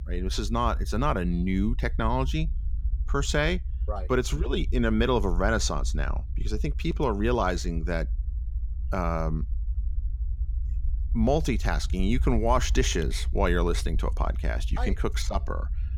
right? This is not it's a, not a new technology per se, right. But it's really in the middle of a renaissance now because I think people are realizing that um, multitasking—you can wash dishes while you're listening to a podcast, you right. can cook supper,